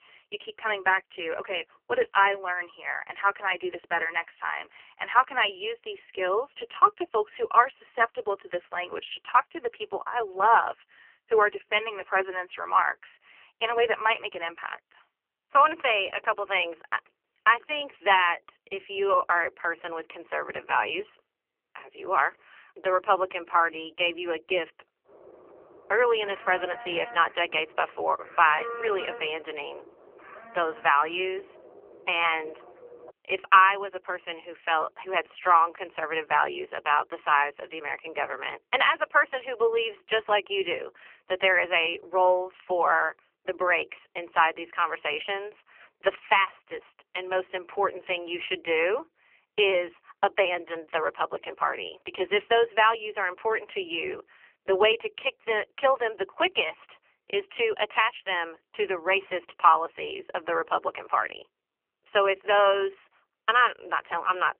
you keep coming back to okay what did I learn here and how can I do this better next time and how can I use these skills to talk to folks who are susceptible to this language to talk to the people I love who are defending the president's remarks in a way that might make an impact so i want to say a couple of things i think that if you are a person with conservative values as you are the republican party gave you a gift early in this presidency if not decades before by really abandoning those values and if i was a person who felt who had strong conservative values about the size of the american government and as a person who believes just like you do that there is a role for the breaks inside these conversations the fastest and most important thing you should do is abandon the Republican Party because if those values are important to you, the way to kick them, kill them the quickest is to attach them to the racist policies of the Republican Party. So if those, and I'm not telling, I'm not